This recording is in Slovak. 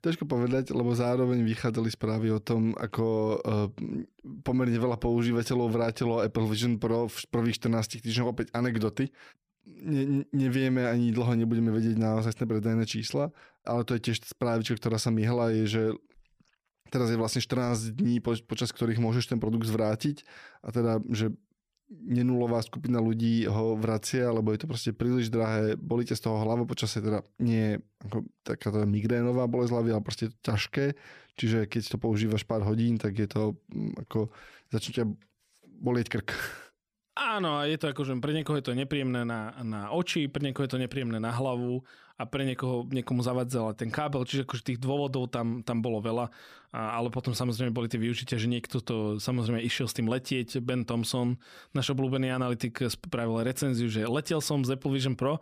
Težko povedať, lebo zároveň vychádzali správy o tom, ako uh, pomerne veľa používateľov vrátilo Apple Vision Pro v prvých 14 týždňoch opäť anekdoty. Ne, ne, nevieme ani dlho, nebudeme vedieť návazné predajné čísla, ale to je tiež správička, ktorá sa myhla, je, že teraz je vlastne 14 dní, po, počas ktorých môžeš ten produkt vrátiť a teda, že nenulová skupina ľudí ho vracia, alebo je to proste príliš drahé, bolíte z toho hlavu počasie, teda nie ako taká teda migrénová bolesť hlavy, ale proste je to ťažké, čiže keď to používaš pár hodín, tak je to um, ako začne ťa teda bolieť krk. Áno, a je to ako, pre niekoho je to nepríjemné na, na, oči, pre niekoho je to nepríjemné na hlavu a pre niekoho niekomu zavadzala ten kábel, čiže akože tých dôvodov tam, tam bolo veľa, a, ale potom samozrejme boli tie využitia, že niekto to samozrejme išiel s tým letieť, Ben Thompson, naš obľúbený analytik, spravil recenziu, že letel som z Apple Vision Pro